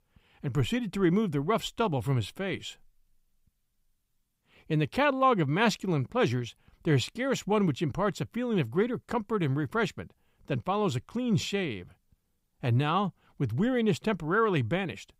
and proceeded to remove the rough stubble from his face. In the catalogue of masculine pleasures, there is scarce one which imparts a feeling of greater comfort and refreshment than follows a clean shave. And now, with weariness temporarily banished,